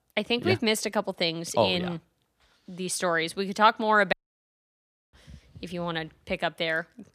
I think we've yeah. missed a couple things oh, in yeah. these stories. We could talk more about if you want to pick up there.